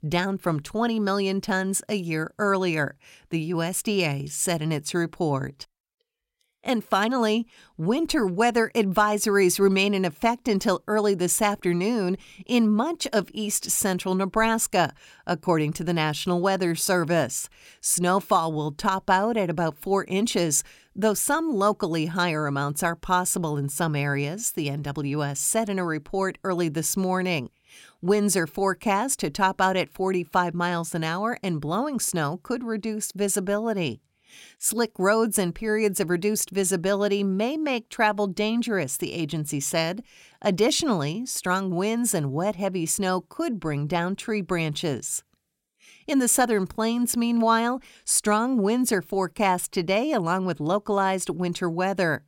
down from 20 million tons a year earlier, the USDA said in its report. And finally, winter weather advisories remain in effect until early this afternoon in much of east central Nebraska, according to the National Weather Service. Snowfall will top out at about four inches, though some locally higher amounts are possible in some areas, the NWS said in a report early this morning. Winds are forecast to top out at 45 miles an hour, and blowing snow could reduce visibility. Slick roads and periods of reduced visibility may make travel dangerous, the agency said. Additionally, strong winds and wet, heavy snow could bring down tree branches. In the southern plains, meanwhile, strong winds are forecast today along with localized winter weather.